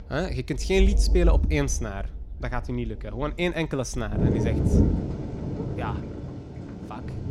Huh, je kunt geen lied spelen op één snaar. Dat gaat u niet lukken. Gewoon één enkele snaar. En hij zegt... Ja, fuck.